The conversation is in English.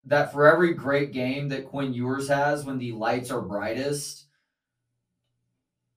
that for every great game that Quinn Ewers has, when the lights are brightest,